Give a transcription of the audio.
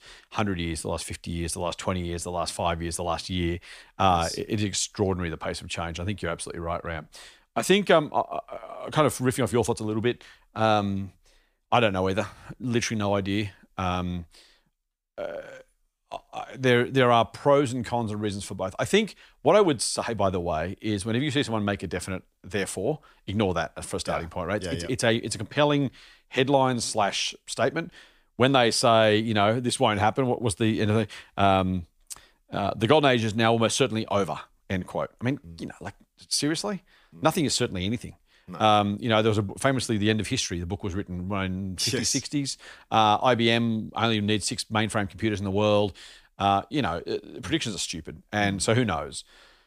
hundred years, the last fifty years, the last twenty years, the last five years, the last year—it's uh, yes. extraordinary the pace of change. I think you're absolutely right, Ram. I think I'm um, I, I, I kind of riffing off your thoughts a little bit. Um, I don't know either. Literally, no idea. Um, uh, uh, there, there are pros and cons and reasons for both. I think what I would say, by the way, is whenever you see someone make a definite therefore, ignore that for a starting yeah. point, right? It's, yeah, it's, yeah. it's, a, it's a compelling headline slash statement. When they say, you know, this won't happen, what was the end you know, of um, uh, the golden age is now almost certainly over, end quote. I mean, mm. you know, like seriously, mm. nothing is certainly anything. No. Um, you know, there was a, famously the end of history. The book was written in the 50s, yes. 60s. Uh, IBM only needs six mainframe computers in the world. Uh, you know, predictions are stupid. And mm-hmm. so, who knows?